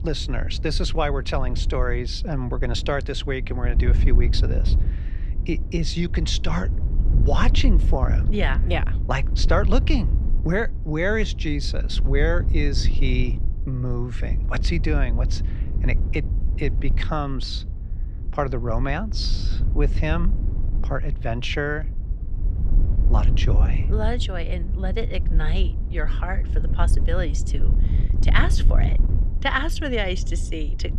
listeners this is why we're telling stories and we're going to start this week and we're going to do a few weeks of this is you can start watching for him yeah yeah like start looking where where is jesus where is he moving what's he doing what's and it it, it becomes part of the romance with him part adventure a lot of joy a lot of joy and let it ignite your heart for the possibilities to to ask for it to ask for the ice to see, to